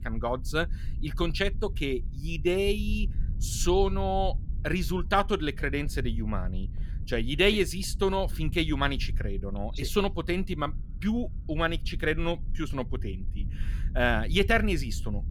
Gods, il concetto che gli dei sono risultato delle credenze degli umani, cioè gli dei esistono finché gli umani ci credono sì. e sono potenti ma... Più umani ci credono, più sono potenti. Uh, gli eterni esistono,